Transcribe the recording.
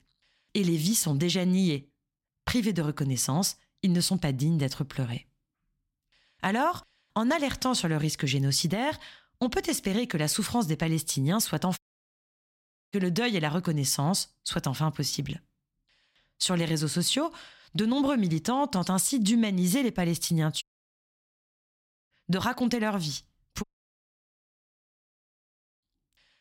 et les vies sont déjà niées. Privés de reconnaissance, ils ne sont pas dignes d'être pleurés. Alors, en alertant sur le risque génocidaire, on peut espérer que la souffrance des Palestiniens soit enfin que le deuil et la reconnaissance soient enfin possibles. Sur les réseaux sociaux, de nombreux militants tentent ainsi d'humaniser les Palestiniens tués, de raconter leur vie, pour